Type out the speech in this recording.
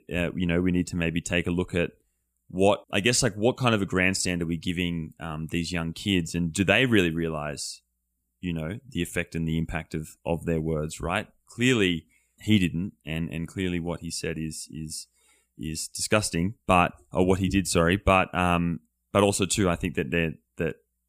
uh, you know we need to maybe take a look at what I guess like what kind of a grandstand are we giving um, these young kids and do they really realize you know the effect and the impact of of their words, right? Clearly he didn't and and clearly what he said is is is disgusting, but or what he did, sorry, but um but also, too, I think that that